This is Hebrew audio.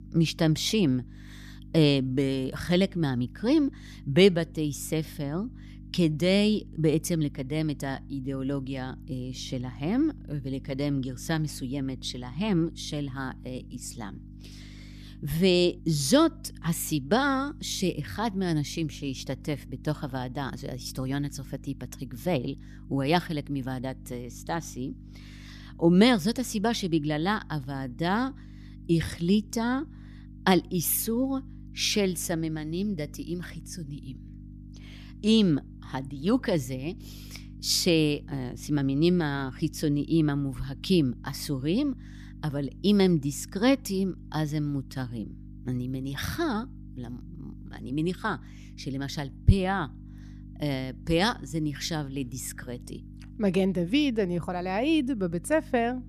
משתמשים בחלק מהמקרים בבתי ספר כדי בעצם לקדם את האידיאולוגיה שלהם ולקדם גרסה מסוימת שלהם, של האסלאם. וזאת הסיבה שאחד מהאנשים שהשתתף בתוך הוועדה, זה ההיסטוריון הצרפתי פטריק וייל, הוא היה חלק מוועדת סטאסי, אומר, זאת הסיבה שבגללה הוועדה החליטה על איסור של סממנים דתיים חיצוניים. עם הדיוק הזה, שסממנים החיצוניים המובהקים אסורים, אבל אם הם דיסקרטיים, אז הם מותרים. אני מניחה, אני מניחה שלמשל פאה, פאה זה נחשב לדיסקרטי. מגן דוד, אני יכולה להעיד, בבית ספר,